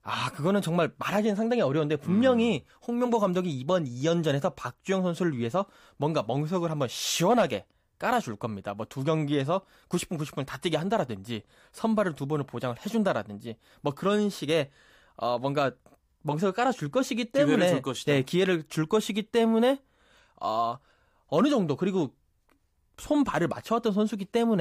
아, 그거는 정말 말하기는 상당히 어려운데, 분명히 음. 홍명보 감독이 이번 2연전에서 박주영 선수를 위해서 뭔가 멍석을 한번 시원하게 깔아줄 겁니다. 뭐두 경기에서 90분, 90분 다 뛰게 한다라든지, 선발을 두 번을 보장을 해준다라든지, 뭐 그런 식의 어, 뭔가, 멍석을 깔아줄 것이기 때문에, 기회를 줄, 네, 기회를 줄 것이기 때문에, 어, 어느 정도, 그리고, 손발을 맞춰왔던 선수기